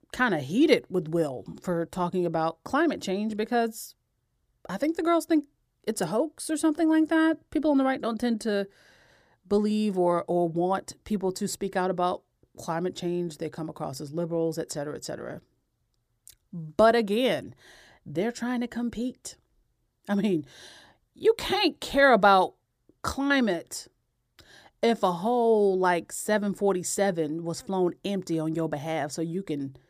kind of heated with Will for talking about climate change because. I think the girls think it's a hoax or something like that. People on the right don't tend to believe or, or want people to speak out about climate change. They come across as liberals, et cetera, et cetera. But again, they're trying to compete. I mean, you can't care about climate if a whole like 747 was flown empty on your behalf so you can